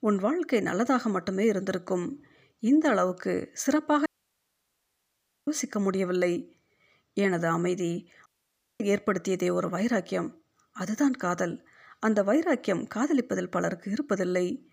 உன் வாழ்க்கை நல்லதாக மட்டுமே இருந்திருக்கும் இந்த அளவுக்கு சிறப்பாக யோசிக்க முடியவில்லை எனது அமைதி ஏற்படுத்தியதே ஒரு வைராக்கியம் அதுதான் காதல் அந்த வைராக்கியம் காதலிப்பதில் பலருக்கு இருப்பதில்லை